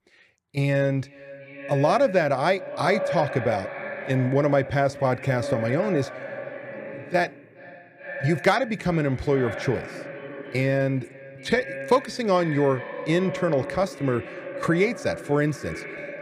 And a lot of that I I talk about in one of my past podcasts on my own is that you've got to become an employer of choice. And T- focusing on your internal customer creates that for instance